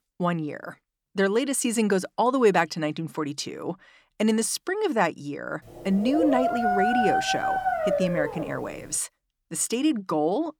One Year. Their latest season goes all the way back to 1942. And in the spring of that year, a new nightly radio show hit the American airwaves. The stated goal